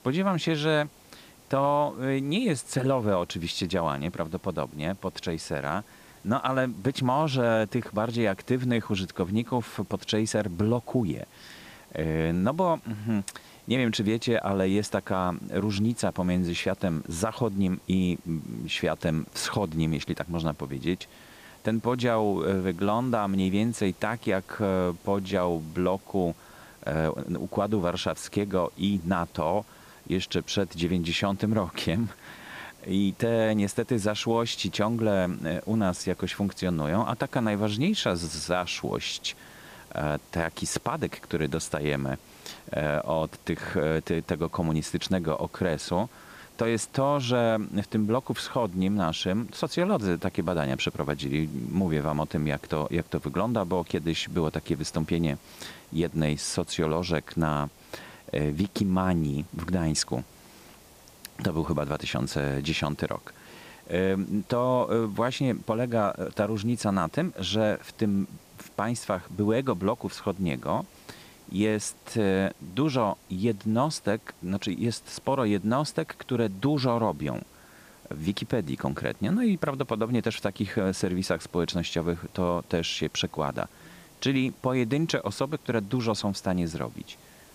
się, że to nie jest celowe, oczywiście, działanie prawdopodobnie pod Chasera, no ale być może tych bardziej aktywnych użytkowników pod Chaser blokuje. No, bo nie wiem, czy wiecie, ale jest taka różnica pomiędzy światem zachodnim i światem wschodnim, jeśli tak można powiedzieć. Ten podział wygląda mniej więcej tak jak podział bloku Układu Warszawskiego i NATO jeszcze przed 90. rokiem. I te niestety zaszłości ciągle u nas jakoś funkcjonują, a taka najważniejsza zaszłość. Taki spadek, który dostajemy od tych, ty, tego komunistycznego okresu, to jest to, że w tym bloku wschodnim naszym socjolodzy takie badania przeprowadzili. Mówię wam o tym, jak to, jak to wygląda, bo kiedyś było takie wystąpienie jednej z socjolożek na Wikimanii w Gdańsku to był chyba 2010 rok. To właśnie polega ta różnica na tym, że w tym w państwach byłego bloku wschodniego jest dużo jednostek, znaczy jest sporo jednostek, które dużo robią w Wikipedii konkretnie. No i prawdopodobnie też w takich serwisach społecznościowych to też się przekłada. Czyli pojedyncze osoby, które dużo są w stanie zrobić.